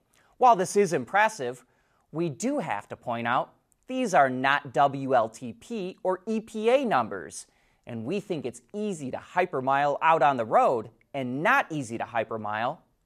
While this is impressive, we do have to point out these are not WLTP or EPA numbers, and we think it's easy to hypermile out on the road and not easy to hypermile